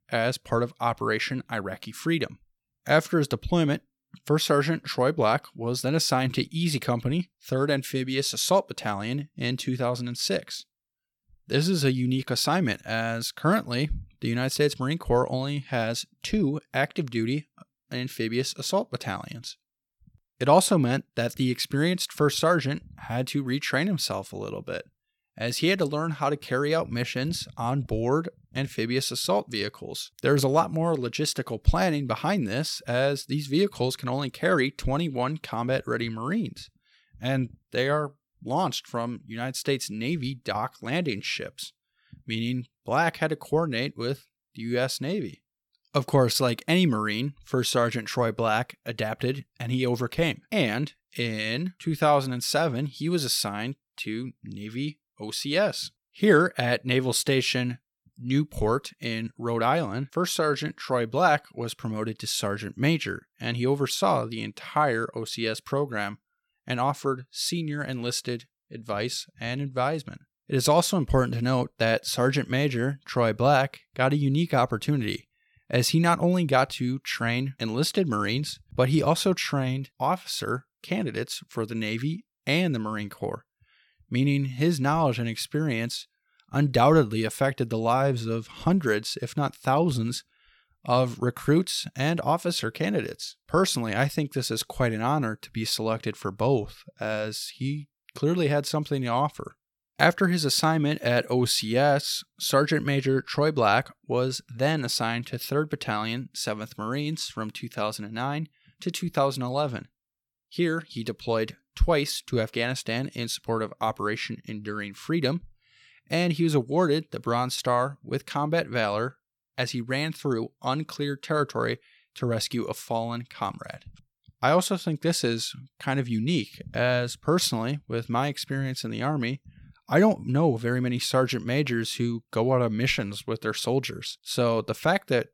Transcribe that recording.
as part of Operation Iraqi Freedom. After his deployment, First Sergeant Troy Black was then assigned to Easy Company, 3rd Amphibious Assault Battalion in 2006. This is a unique assignment as currently the United States Marine Corps only has two active duty amphibious assault battalions. It also meant that the experienced First Sergeant had to retrain himself a little bit. As he had to learn how to carry out missions on board amphibious assault vehicles. There's a lot more logistical planning behind this, as these vehicles can only carry 21 combat ready Marines, and they are launched from United States Navy dock landing ships, meaning Black had to coordinate with the US Navy. Of course, like any Marine, First Sergeant Troy Black adapted and he overcame. And in 2007, he was assigned to Navy. OCS. Here at Naval Station Newport in Rhode Island, First Sergeant Troy Black was promoted to Sergeant Major and he oversaw the entire OCS program and offered senior enlisted advice and advisement. It is also important to note that Sergeant Major Troy Black got a unique opportunity as he not only got to train enlisted Marines, but he also trained officer candidates for the Navy and the Marine Corps. Meaning his knowledge and experience undoubtedly affected the lives of hundreds, if not thousands, of recruits and officer candidates. Personally, I think this is quite an honor to be selected for both, as he clearly had something to offer. After his assignment at OCS, Sergeant Major Troy Black was then assigned to 3rd Battalion, 7th Marines from 2009 to 2011. Here he deployed. Twice to Afghanistan in support of Operation Enduring Freedom, and he was awarded the Bronze Star with Combat Valor as he ran through unclear territory to rescue a fallen comrade. I also think this is kind of unique, as personally, with my experience in the Army, I don't know very many sergeant majors who go out on missions with their soldiers. So the fact that